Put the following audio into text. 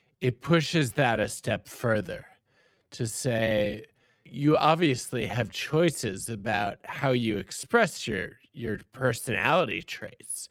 it pushes that a step further to say you obviously have choices about how you express your your personality traits